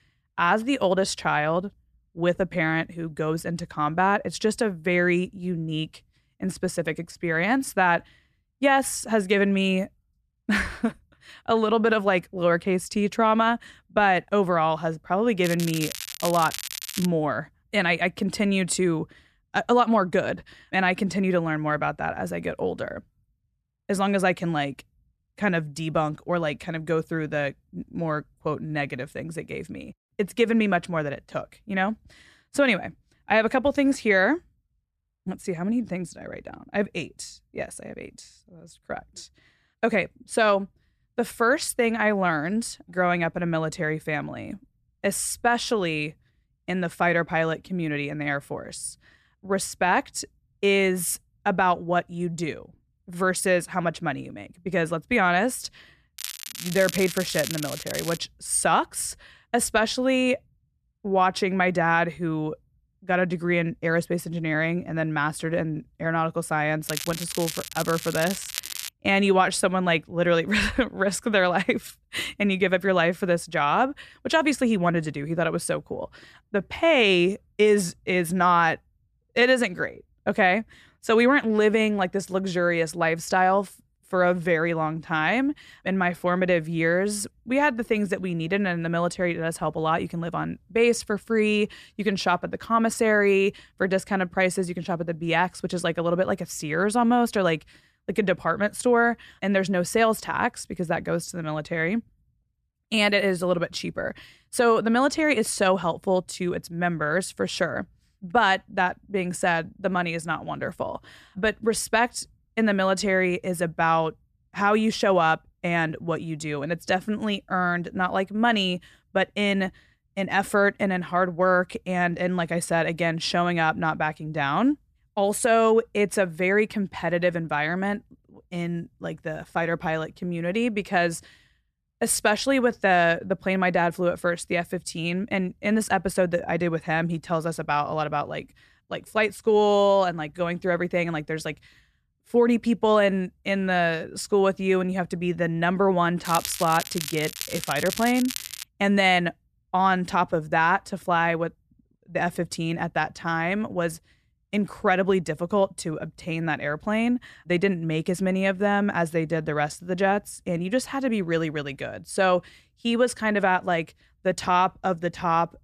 as the oldest child with a parent who goes into combat. It's just a very unique and specific experience that, yes, has given me a little bit of like lowercase t trauma, but overall has probably given me a lot more. And I, I continue to. A lot more good. And I continue to learn more about that as I get older. As long as I can, like, kind of debunk or, like, kind of go through the more quote negative things it gave me. It's given me much more than it took, you know? So, anyway, I have a couple things here. Let's see, how many things did I write down? I have eight. Yes, I have eight. That's correct. Okay. So, the first thing I learned growing up in a military family, especially in the fighter pilot community in the Air Force, respect is about what you do versus how much money you make because let's be honest they're paid for shit in the military which sucks especially watching my dad who got a degree in aerospace engineering and then mastered in aeronautical science like went to school forever for this and you watch someone like literally risk their life and you give up your life for this job which obviously he wanted to do he thought it was so cool the pay is is not it isn't great, okay? So we weren't living like this luxurious lifestyle f- for a very long time in my formative years. We had the things that we needed and the military does help a lot. You can live on base for free, you can shop at the commissary for discounted prices, you can shop at the BX which is like a little bit like a Sears almost or like like a department store and there's no sales tax because that goes to the military. And it is a little bit cheaper. So the military is so helpful to its members for sure. But that being said, the money is not wonderful. But respect in the military is about how you show up and what you do. And it's definitely earned, not like money, but in an effort and in hard work, and in, like I said, again, showing up, not backing down. Also, it's a very competitive environment in like the fighter pilot community because, especially with the the plane my dad flew at first the F15 and in this episode that I did with him he tells us about a lot about like like flight school and like going through everything and like there's like 40 people in in the school with you and you have to be the number one top slot to get a fighter plane and then on top of that to fly with the F15 at that time was Incredibly difficult to obtain that airplane. They didn't make as many of them as they did the rest of the jets. And you just had to be really, really good. So he was kind of at like the top of the top